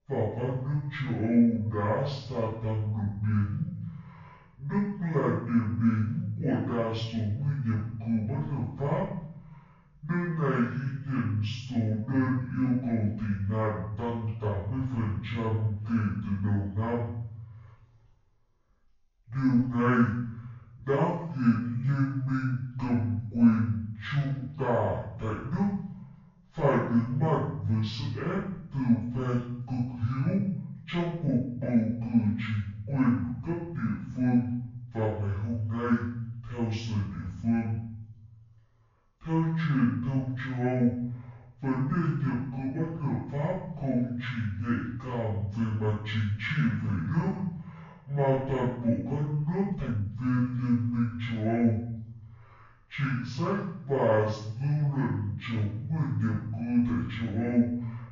vào các nước châu Âu đã gia tăng đột biến. Đức là điểm đến của đa số người nhập cư bất hợp pháp. Nước này ghi nhận số đơn yêu cầu tị nạn tăng 80% kể từ đầu năm. Điều này đã khiến liên minh cầm quyền Trung tả tại Đức phải đối mặt với sức ép từ phe cực hữu trong cuộc bầu cử chính quyền cấp địa phương và ngày hôm nay theo giờ địa phương. Theo truyền thông châu Âu, vấn đề nhập cư bất hợp pháp không chỉ nhạy cảm về mặt chính trị với Đức mà toàn bộ các nước thành viên liên minh châu Âu. Chính sách và dư luận chống người nhập cư tại châu Âu